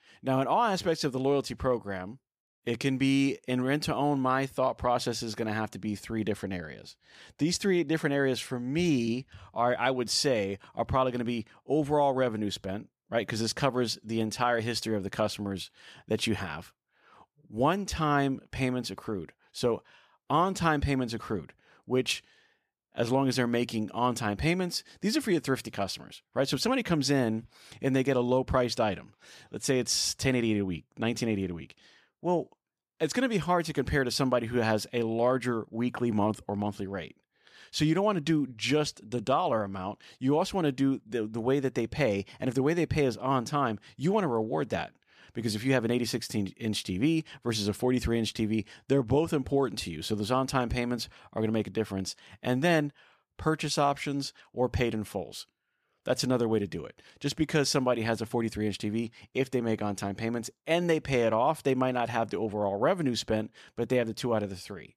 now in all aspects of the loyalty program it can be in rent to own my thought process is going to have to be three different areas these three different areas for me are i would say are probably going to be overall revenue spent Right, because this covers the entire history of the customers that you have. One-time payments accrued. So on-time payments accrued, which as long as they're making on-time payments, these are for your thrifty customers, right? So if somebody comes in and they get a low priced item, let's say it's ten eighty a week, 1988 a week. Well, it's gonna be hard to compare to somebody who has a larger weekly, month, or monthly rate. So, you don't wanna do just the dollar amount. You also wanna do the, the way that they pay. And if the way they pay is on time, you wanna reward that. Because if you have an 80 16 inch TV versus a 43 inch TV, they're both important to you. So, those on time payments are gonna make a difference. And then, purchase options or paid in fulls. That's another way to do it. Just because somebody has a 43 inch TV, if they make on time payments and they pay it off, they might not have the overall revenue spent, but they have the two out of the three.